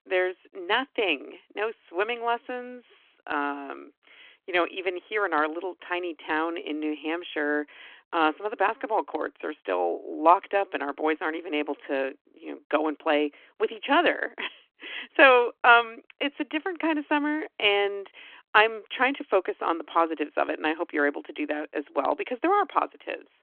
There's nothing. No swimming lessons. Um, you know, even here in our little tiny town in New Hampshire, uh, some of the basketball courts are still locked up, and our boys aren't even able to, you know, go and play with each other. So, um, it's a different kind of summer, and I'm trying to focus on the positives of it. And I hope you're able to do that as well because there are positives.